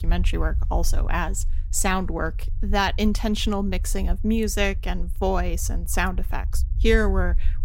work also as sound work that intentional mixing of music and voice and sound effects here we're